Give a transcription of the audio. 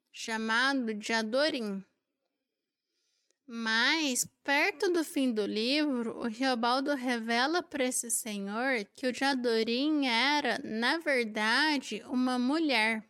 chamado De Adorim. Mas, perto do fim do livro, o Riobaldo revela para esse senhor que o De Adorim era, na verdade, uma mulher.